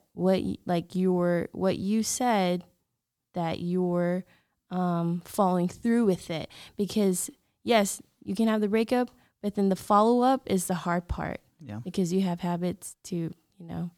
what y- like your, what you said that you're um, following through with it. Because yes, you can have the breakup, but then the follow up is the hard part. Yeah. because you have habits too, you know.